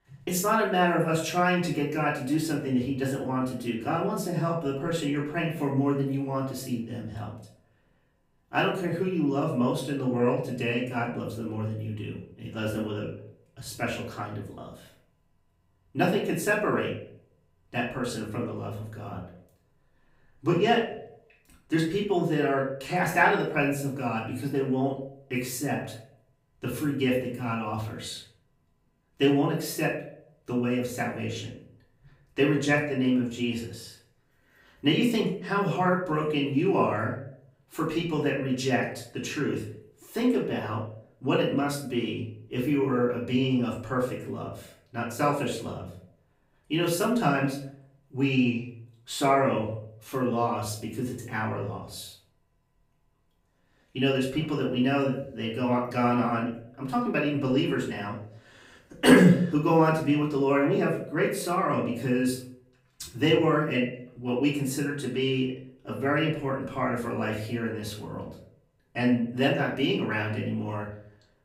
it's not a matter of us trying to get God to do something that He doesn't want to do. God wants to help the person you're praying for more than you want to see them helped. I don't care who you love most in the world today, God loves them more than you do, and He loves them with a, a special kind of love. Nothing can separate that person from the love of God. But yet, there's people that are cast out of the presence of God because they won't accept the free gift that God offers. They won't accept the way of salvation. They reject the name of Jesus. Now you think how heartbroken you are for people that reject the truth. Think about what it must be if you were a being of perfect love not selfish love you know sometimes we sorrow for loss because it's our loss you know there's people that we know that they've gone on i'm talking about even believers now who go on to be with the lord and we have great sorrow because they were and what we consider to be a very important part of our life here in this world and them not being around anymore